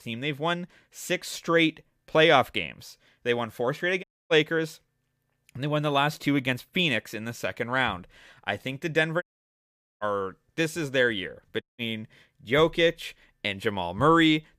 team. They've won 6 straight Playoff games. They won four straight against Lakers, and they won the last two against Phoenix in the second round. I think the Denver are, this is their year between Jokic and Jamal Murray.